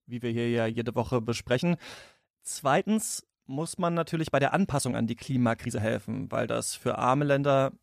wie wir hier ja jede Woche besprechen. Zweitens muss man natürlich bei der Anpassung an die Klimakrise helfen, weil das für arme Länder